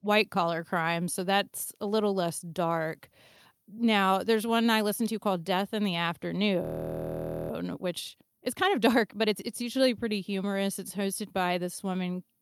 white collar crime so that's a little less dark now there's one i listen to called death in the afternoon which it's kind of dark, but it's it's usually pretty humorous. It's hosted by this woman,